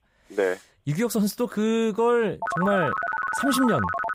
네. 이규혁 선수도 그걸 정말 30년